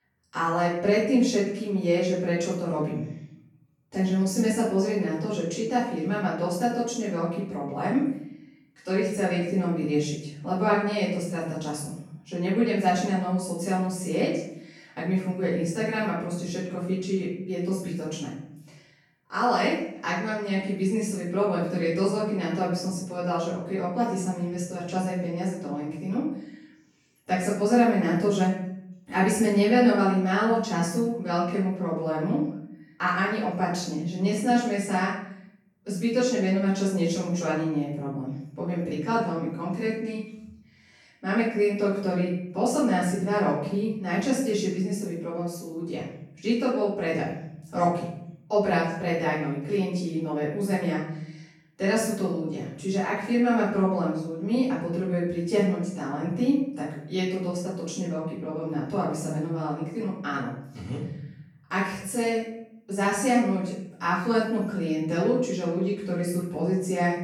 Ale predtým všetkým je, že prečo to robím. Takže musíme sa pozrieť na to, že či tá firma má dostatočne veľký problém, ktorý chce LinkedInom vyriešiť. Lebo ak nie, je to strata času. Že nebudem začínať novú sociálnu sieť, ak mi funguje Instagram a proste všetko fičí, je to zbytočné. Ale ak mám nejaký biznisový problém, ktorý je dosť veľký na to, aby som si povedal, že OK, oplatí sa mi investovať čas aj peniaze do LinkedInu, tak sa pozeráme na to, že aby sme nevenovali málo času veľkému problému a ani opačne, že nesnažme sa zbytočne venovať čas niečomu, čo ani nie je problém. Poviem príklad veľmi konkrétny. Máme klientov, ktorí posledné asi dva roky najčastejšie biznesový problém sú ľudia. Vždy to bol predaj. Roky obrát, predaj, noví klienti, nové územia. Teraz sú to ľudia. Čiže ak firma má problém s ľuďmi a potrebuje pritiahnuť talenty, tak je to dostatočne veľký problém na to, aby sa venovala LinkedInu? Áno. Uh-huh. Ak chce zasiahnuť affluentnú klientelu, čiže ľudí, ktorí sú v pozíciách